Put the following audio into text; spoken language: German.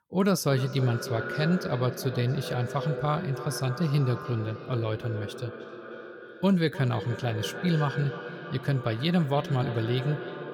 oder solche, die man zwar kennt, aber zu denen ich einfach ein paar interessante Hintergründe erläutern möchte. Und wir können auch ein kleines Spiel machen. Ihr könnt bei jedem Wort mal überlegen,